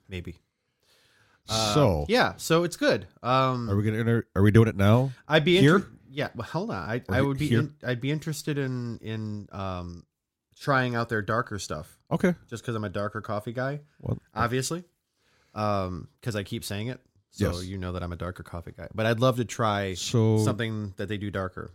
Maybe. Uh, so. Yeah. So it's good. Um, are we gonna? Are we doing it now? I'd be here. Inter- yeah. Well, hell no. I, I would be. In, I'd be interested in, in um trying out their darker stuff. Okay. Just because I'm a darker coffee guy. Well. Obviously. Okay. Um. Because I keep saying it. So yes. you know that I'm a darker coffee guy, but I'd love to try so, something that they do darker.